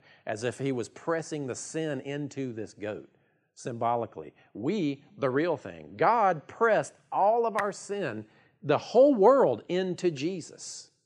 as if he was pressing the sin into this goat, symbolically. We, the real thing, God pressed all of our sin, the whole world, into Jesus.